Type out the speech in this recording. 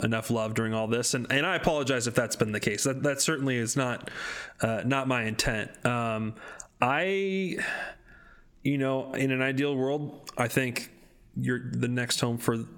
enough love during all this. And and I apologize if that's been the case. That that certainly is not uh, not my intent. Um, I you know, in an ideal world, I think you the next home for